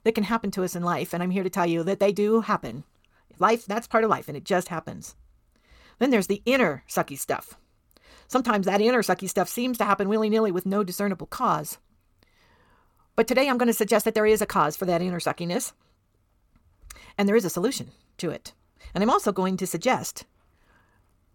that can happen to us in life, and I'm here to tell you that they do happen. Life, that's part of life, and it just happens. Then there's the inner sucky stuff. Sometimes that inner sucky stuff seems to happen willy nilly with no discernible cause. But today I'm going to suggest that there is a cause for that inner suckiness. And there is a solution to it. And I'm also going to suggest